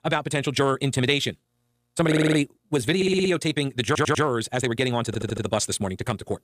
about potential juror intimidation. Somebody was videotaping the jurors as they were getting onto the bus this morning to come to court.